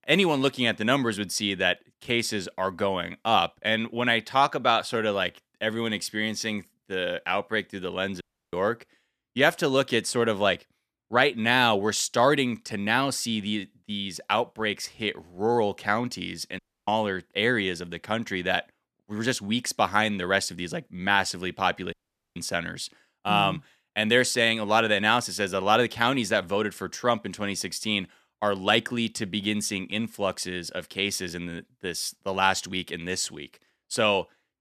anyone looking at the numbers would see that cases are going up. And when I talk about sort of like everyone experiencing the outbreak through the lens York, you have to look at sort of like right now we're starting to now see the these outbreaks hit rural counties and smaller areas of the country that were just weeks behind the rest of these like massively populated urban centers. Mm-hmm. Um, and they're saying a lot of the analysis says a lot of the counties that voted for Trump in 2016 are likely to begin seeing influxes of cases in the, this, the last week and this week. So